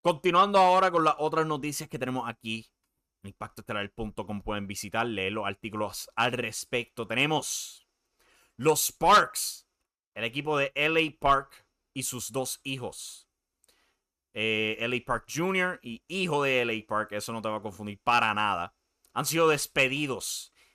Continuando ahora con las otras noticias que tenemos aquí, Impacto puntocom pueden visitar, leer los artículos al respecto. Tenemos los Parks, el equipo de LA Park y sus dos hijos, eh, LA Park Jr. y hijo de LA Park, eso no te va a confundir para nada, han sido despedidos